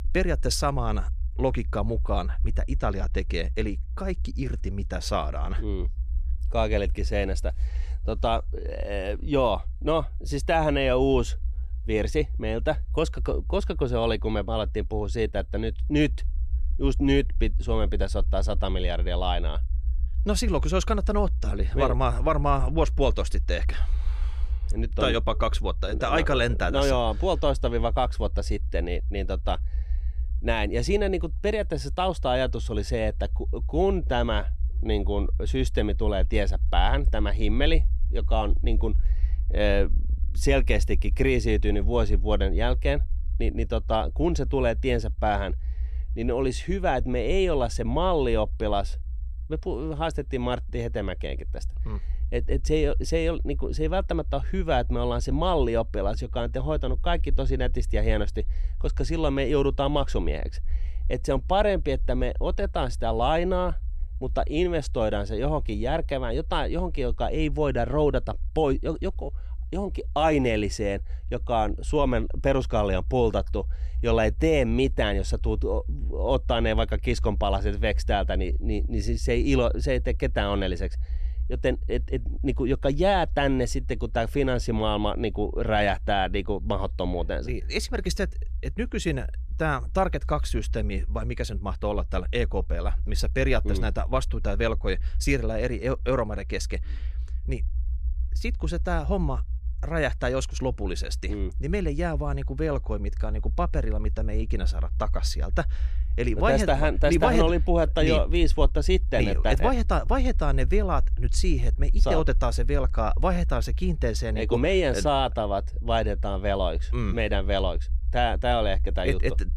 periaatteessa samaan logiikkaan mukaan, mitä Italia tekee, eli kaikki irti, mitä saadaan. Mm. Kaakelitkin seinästä. Tuota, e- joo, no siis tämähän ei ole uusi virsi meiltä. koska koska kun se oli, kun me alettiin puhua siitä, että nyt, nyt, just nyt Suomen pitäisi ottaa 100 miljardia lainaa? No silloin, kun se olisi kannattanut ottaa, eli varma, varmaan vuosi puolitoista sitten ehkä, ja nyt tai on, jopa kaksi vuotta, että no, aika lentää no tässä. No joo, puolitoista-kaksi vuotta sitten, niin, niin tota, näin. Ja siinä niin kuin periaatteessa tausta-ajatus oli se, että kun tämä niin kuin, systeemi tulee tiesä päähän, tämä himmeli, joka on niin kuin, Selkeästikin niin vuosi vuoden jälkeen, niin, niin tota, kun se tulee tiensä päähän, niin olisi hyvä, että me ei olla se mallioppilas. Me haastettiin Martti Hetemäkeenkin tästä. Mm. Et, et se, ei, se, ei ole, niinku, se ei välttämättä ole hyvä, että me ollaan se mallioppilas, joka on hoitanut kaikki tosi nettisti ja hienosti, koska silloin me joudutaan maksumieheksi. Et se on parempi, että me otetaan sitä lainaa mutta investoidaan se johonkin järkevään, jotain, johonkin, joka ei voida roudata pois, johonkin aineelliseen, joka on Suomen peruskallion poltattu, jolla ei tee mitään, jos sä tuut ottaa ne vaikka kiskonpalaset veksi täältä, niin, niin, niin se, ei ilo, se ei tee ketään onnelliseksi. Joten, et, et, niinku, joka jää tänne sitten, kun tämä finanssimaailma niinku, räjähtää niinku, Esimerkiksi se, esimerkiksi että et nykyisin tämä Target 2-systeemi, vai mikä se nyt mahtuu olla täällä EKP, missä periaatteessa mm. näitä vastuita ja velkoja siirrellään eri eu- euromaiden kesken, niin sitten kun se tämä homma räjähtää joskus lopullisesti, mm. niin meille jää vain niinku velkoja, mitkä on niinku paperilla, mitä me ei ikinä saada takaisin sieltä eli no – Tästähän, tästähän vaihdeta, oli puhetta niin, jo viisi vuotta sitten. Niin, et – Vaihdetaan ne velat nyt siihen, että me itse saa. otetaan se velkaa, vaihdetaan se kiinteeseen. Niin – Meidän saatavat vaihdetaan veloiksi, mm. meidän veloiksi. Tämä oli ehkä tämä